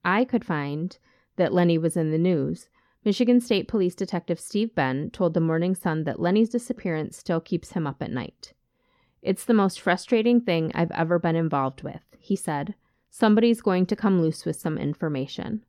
I could find that Lenny was in the news, Michigan State Police Detective Steve Benn told The Morning Sun that Lenny's disappearance still keeps him up at night. It's the most frustrating thing I've ever been involved with, he said. Somebody's going to come loose with some information.